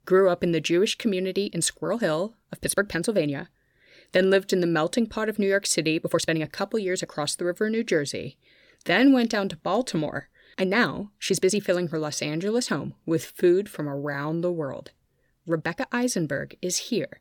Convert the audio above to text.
grew up in the Jewish community in Squirrel Hill of Pittsburgh, Pennsylvania then lived in the melting pot of new york city before spending a couple years across the river new jersey then went down to baltimore and now she's busy filling her los angeles home with food from around the world rebecca eisenberg is here